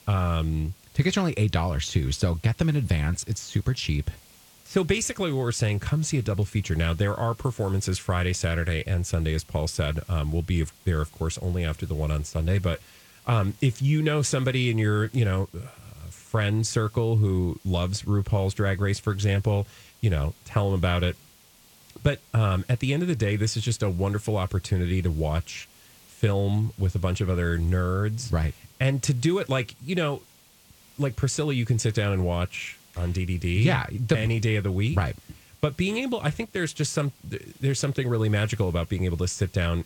Um... Tickets are only $8 too. So get them in advance. It's super cheap. So basically, what we're saying: come see a double feature. Now there are performances Friday, Saturday, and Sunday, as Paul said. Um, We'll be there, of course, only after the one on Sunday. But um, if you know somebody in your, you know, friend circle who loves RuPaul's Drag Race, for example, you know, tell them about it. But um, at the end of the day, this is just a wonderful opportunity to watch film with a bunch of other nerds, right? And to do it, like you know, like Priscilla, you can sit down and watch on dvd yeah, any day of the week right but being able i think there's just some there's something really magical about being able to sit down